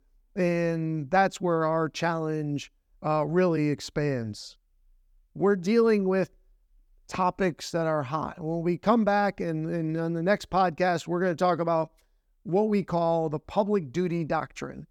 And that's where our challenge uh, really expands. We're dealing with topics that are hot. When we come back and, and on the next podcast, we're going to talk about what we call the public duty doctrine